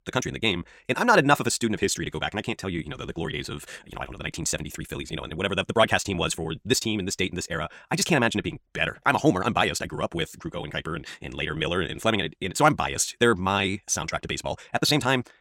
the country in the game and I'm not enough of a student of history to go back, and I can't tell you, you know, the, the glory days of, you know, I don't know the 1973 Phillies, you know, and, and whatever the the broadcast team was for this team and this date and this era, I just can't imagine it being better. I'm a homer. I'm biased. I grew up with Kruko and Kuiper and and later Miller and Fleming, and, it, and so I'm biased. They're my soundtrack to baseball. At the same time.